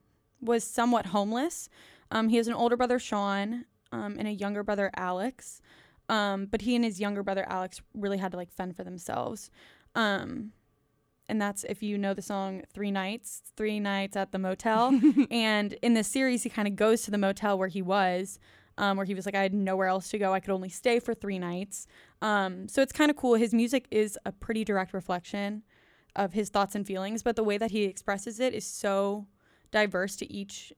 was somewhat homeless. Um, he has an older brother, Sean. Um, and a younger brother alex um, but he and his younger brother alex really had to like fend for themselves um, and that's if you know the song three nights three nights at the motel and in this series he kind of goes to the motel where he was um, where he was like i had nowhere else to go i could only stay for three nights um, so it's kind of cool his music is a pretty direct reflection of his thoughts and feelings but the way that he expresses it is so diverse to each